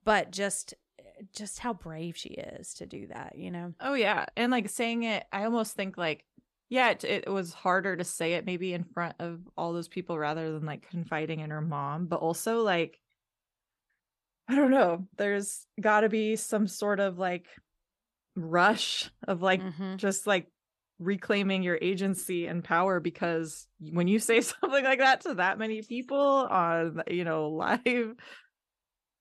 but just just how brave she is to do that you know oh yeah and like saying it i almost think like yeah it, it was harder to say it maybe in front of all those people rather than like confiding in her mom but also like i don't know there's got to be some sort of like Rush of like mm-hmm. just like reclaiming your agency and power because when you say something like that to that many people on you know live